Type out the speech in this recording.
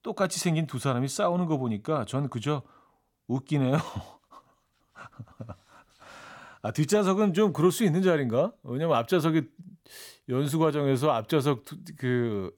생긴 두 사람이 싸우는 거 보니까 전 그저 웃기네요. 아, 뒷좌석은 좀 그럴 수 있는 자리인가 왜냐면 앞좌석이 연수과정에서 앞좌석 두, 그,